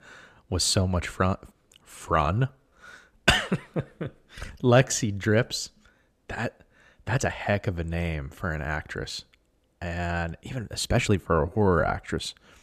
was so much fun Lexi Drips. That that's a heck of a name for an actress, and even especially for a horror actress.